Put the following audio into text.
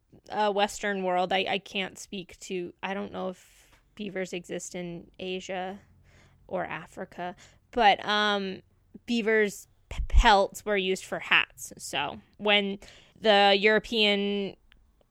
uh, Western world. I I can't speak to. I don't know if beavers exist in Asia or Africa, but um, beavers p- pelts were used for hats. So when the european